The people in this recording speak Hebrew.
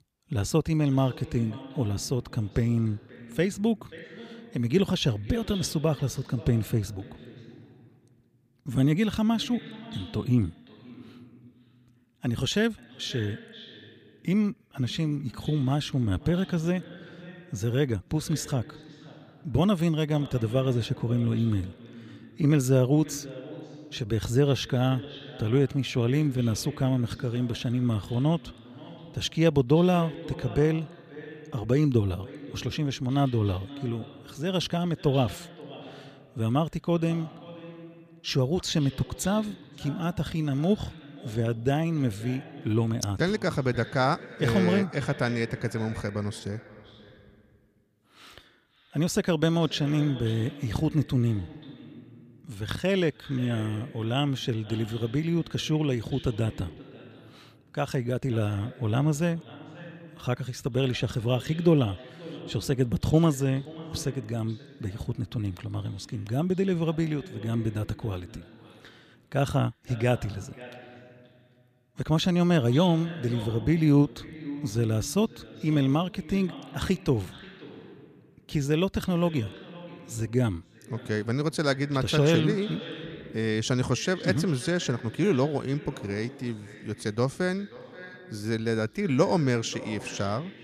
לעשות אימייל מרקטינג או לעשות קמפיין פייסבוק, הם יגידו לך שהרבה יותר מסובך לעשות קמפיין פייסבוק. ואני אגיד לך משהו, הם טועים. אני חושב ש... אם אנשים ייקחו משהו מהפרק הזה, זה רגע, פוס משחק. בואו נבין רגע את הדבר הזה שקוראים לו אימייל. אימייל זה ערוץ שבהחזר השקעה, תלוי את מי שואלים, ונעשו כמה מחקרים בשנים האחרונות, תשקיע בו דולר, תקבל 40 דולר או 38 דולר, כאילו, החזר השקעה מטורף. ואמרתי קודם, שהוא ערוץ שמתוקצב כמעט הכי נמוך. ועדיין מביא לא מעט. תן לי ככה בדקה. איך אומרים? איך אתה נהיית קצה מומחה בנושא? אני עוסק הרבה מאוד שנים באיכות נתונים, וחלק מהעולם של דליברביליות קשור לאיכות הדאטה. ככה הגעתי לעולם הזה, אחר כך הסתבר לי שהחברה הכי גדולה שעוסקת בתחום הזה עוסקת גם באיכות נתונים. כלומר, הם עוסקים גם בדליברביליות וגם בדאטה קואליטי. ככה הגעתי לזה. וכמו שאני אומר, היום, דליברביליות זה לעשות אימייל מרקטינג הכי טוב. כי זה לא טכנולוגיה, זה גם. אוקיי, okay, ואני רוצה להגיד מהצד שואל... שלי, שאני חושב, mm-hmm. עצם זה שאנחנו כאילו לא רואים פה קריאיטיב יוצא דופן, זה לדעתי לא אומר שאי אפשר.